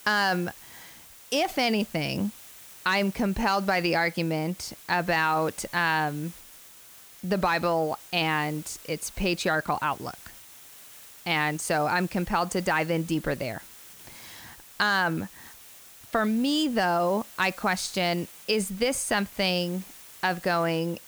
um if anything I'm compelled by the argument about um the Bible and its patriarchal outlook. And so I'm compelled to dive in deeper there. Um for me though, I question is this something of going